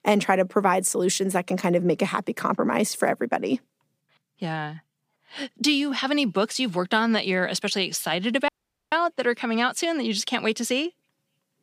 and try to provide solutions that can kind of make a happy compromise for everybody. Yeah. Do you have any books you've worked on that you're especially excited about that are coming out soon that you just can't wait to see?